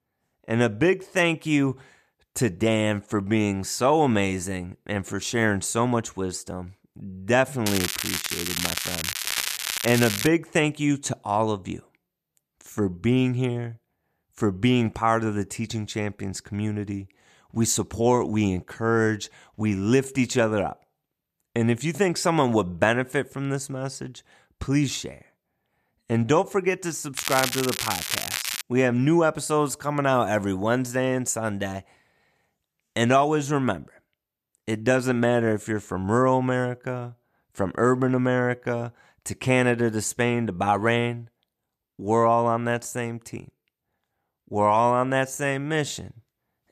And a big thank you to Dan for being so amazing and for sharing so much wisdom. Definitely appreciated, my friend. And a big thank you to all of you for being here, for being part of the Teaching Champions community. We support, we encourage, we lift each other up. And if you think someone would benefit from this message, please share. And don't forget to subscribe to the podcast. We have new episodes coming out every Wednesday and Sunday. And always remember it doesn't matter if you're from rural America, from urban America, to Canada, to Spain, to Bahrain, we're all on that same team. We're all on that same mission,